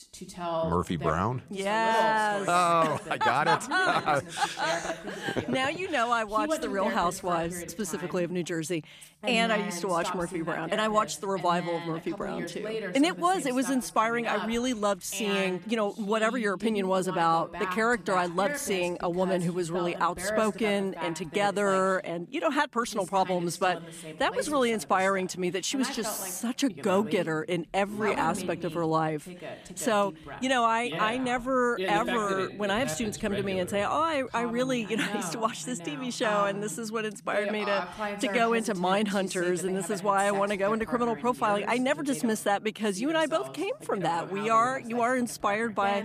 Murphy Brown? Yes. oh, I got it. now you know I watch The Real Housewives specifically of New Jersey and i used to watch murphy brown and i watched the revival of murphy brown too and it was it was inspiring i really loved seeing you know whatever your opinion was about the character i loved seeing a woman who was really outspoken and together and you know had personal problems but that was really inspiring to me that she was just such a go-getter in every aspect of her life so you know i i never ever when i have students come to me and say oh i, I really you know i used to watch this tv show and this is what inspired me to to go into mine hunters and this is why I want to go into criminal profiling. I never dismiss that because you and I both came from that. We are you are inspired by